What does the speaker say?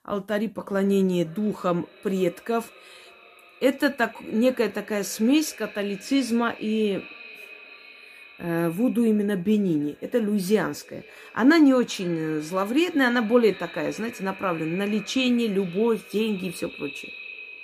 алтари поклонения духам предков. Это так, некая такая смесь католицизма и э, Вуду именно Бенини. Это Луизианская. Она не очень зловредная, она более такая, знаете, направлена на лечение, любовь, деньги и все прочее. Э,